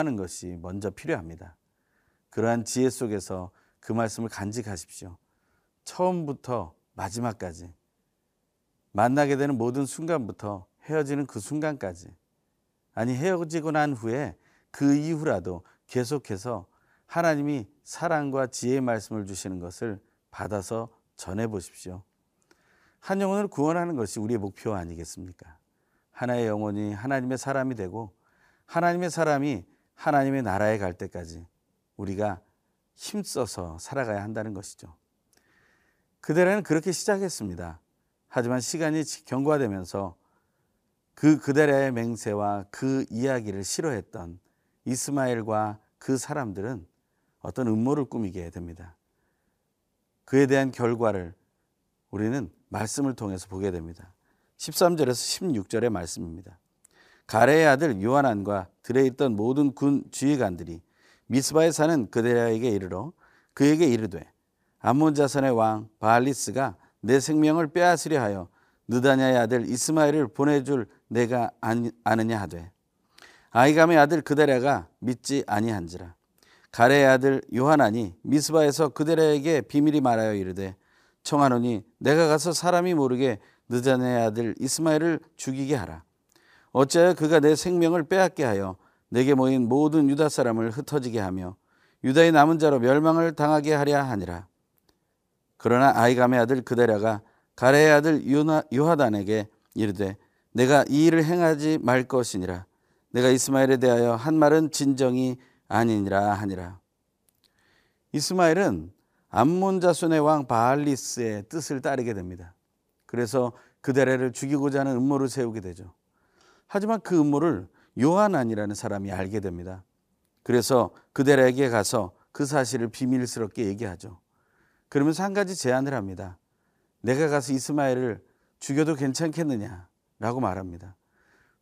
것이 먼저 필요합니다. 그러한 지혜 속에서 그 말씀을 간직하십시오. 처음부터 마지막까지 만나게 되는 모든 순간부터 헤어지는 그 순간까지 아니 헤어지고 난 후에 그 이후라도 계속해서 하나님이 사랑과 지혜의 말씀을 주시는 것을 받아서 전해 보십시오. 한 영혼을 구원하는 것이 우리의 목표 아니겠습니까? 하나의 영혼이 하나님의 사람이 되고 하나님의 사람이 하나님의 나라에 갈 때까지 우리가 힘써서 살아가야 한다는 것이죠. 그대라는 그렇게 시작했습니다. 하지만 시간이 경과되면서 그 그대라의 맹세와 그 이야기를 싫어했던 이스마엘과 그 사람들은 어떤 음모를 꾸미게 됩니다. 그에 대한 결과를 우리는 말씀을 통해서 보게 됩니다. 13절에서 16절의 말씀입니다. 가래의 아들 요한안과 들에 있던 모든 군 주의관들이 미스바에 사는 그대라에게 이르러 그에게 이르되 암몬자손의왕 바알리스가 내 생명을 빼앗으려 하여 느다냐의 아들 이스마엘을 보내줄 내가 아느냐 하되 아이감의 아들 그대라가 믿지 아니한지라 가래의 아들 요한안이 미스바에서 그대라에게 비밀이 말하여 이르되 청하노니 내가 가서 사람이 모르게 느자네 아들 이스마엘을 죽이게 하라. 어찌하여 그가 내 생명을 빼앗게 하여 내게 모인 모든 유다 사람을 흩어지게 하며 유다의 남은 자로 멸망을 당하게 하랴 하니라. 그러나 아이감의 아들 그대라가 가레의 아들 요하단에게 이르되 내가 이 일을 행하지 말 것이니라. 내가 이스마엘에 대하여 한 말은 진정이 아니니라 하니라. 이스마엘은 암몬 자손의 왕 바알리스의 뜻을 따르게 됩니다. 그래서 그대레를 죽이고자 하는 음모를 세우게 되죠. 하지만 그 음모를 요한안이라는 사람이 알게 됩니다. 그래서 그대레에게 가서 그 사실을 비밀스럽게 얘기하죠. 그러면 상가지 제안을 합니다. 내가 가서 이스마엘을 죽여도 괜찮겠느냐라고 말합니다.